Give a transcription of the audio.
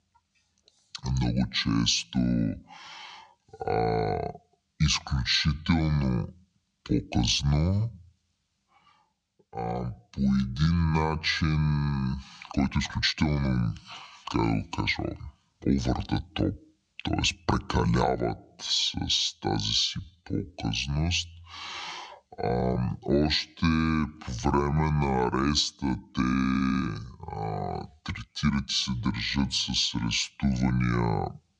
а, много често а, изключително показно по един начин, който е изключително, как да го кажа, over the top, т.е. прекаляват с тази си показност. А, още по време на ареста те третират и се държат с арестувания,